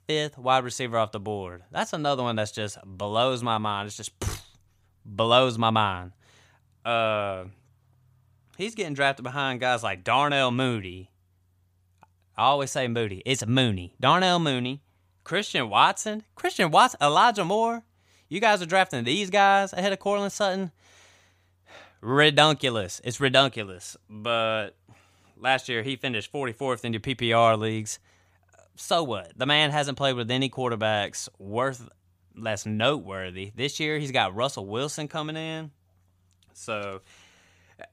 fifth wide receiver off the board. That's another one that just blows my mind. It's just pfft, blows my mind. Uh, he's getting drafted behind guys like Darnell Moody. I always say Moody. It's Mooney. Darnell Mooney, Christian Watson, Christian Watson, Elijah Moore. You guys are drafting these guys ahead of Corlin Sutton. Redunculous. It's ridiculous, but. Last year he finished 44th in your PPR leagues. so what the man hasn't played with any quarterbacks worth less noteworthy this year he's got Russell Wilson coming in so